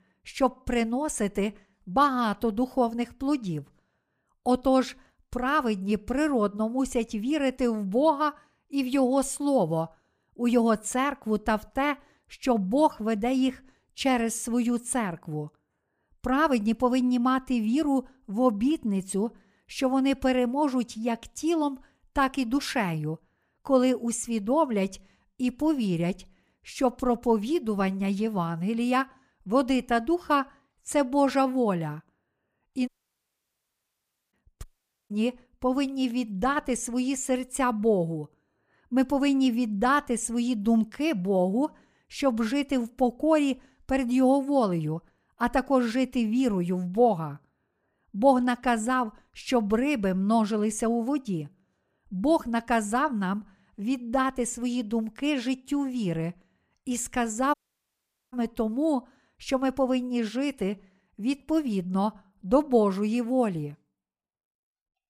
щоб приносити. Багато духовних плодів. Отож праведні природно мусять вірити в Бога і в його слово, у Його церкву та в те, що Бог веде їх через свою церкву. Праведні повинні мати віру в обітницю, що вони переможуть як тілом, так і душею, коли усвідомлять і повірять, що проповідування Євангелія, води та духа. Це Божа воля. Інакше праведні повинні віддати свої серця Богу. Ми повинні віддати свої думки Богу, щоб жити в покорі перед Його волею, а також жити вірою в Бога. Бог наказав, щоб риби множилися у воді. Бог наказав нам віддати свої думки життю віри, і сказав саме тому. Що ми повинні жити відповідно до Божої волі.